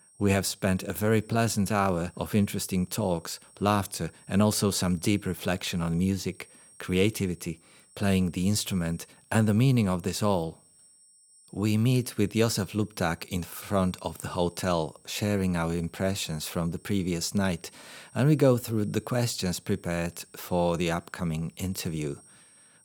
we have spent a very pleasant hour of interesting talks, laughter, and also some deep reflection on music, creativity, playing the instrument, and the meaning of this all. We meet with Josef Luptak in front of the hotel, sharing our impressions from the previous night, and we go through the questions prepared for the upcoming interview.